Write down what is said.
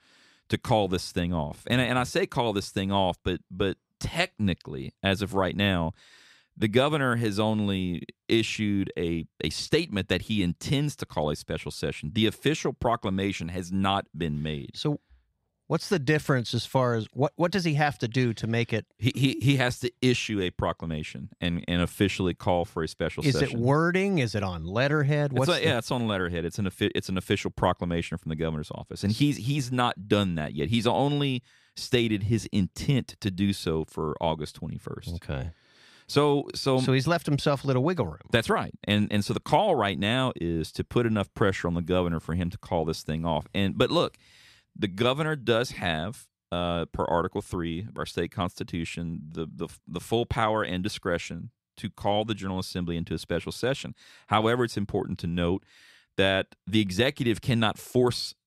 to call this thing off and, and i say call this thing off but but technically as of right now the governor has only issued a, a statement that he intends to call a special session. The official proclamation has not been made. So, what's the difference as far as what, what does he have to do to make it? He he, he has to issue a proclamation and, and officially call for a special Is session. Is it wording? Is it on letterhead? What's it's a, the... Yeah, it's on letterhead. It's an, it's an official proclamation from the governor's office. And he's he's not done that yet. He's only stated his intent to do so for August 21st. Okay. So, so so he's left himself a little wiggle room that's right and and so the call right now is to put enough pressure on the governor for him to call this thing off and but look the governor does have uh, per article three of our state constitution the, the the full power and discretion to call the general assembly into a special session however it's important to note that the executive cannot force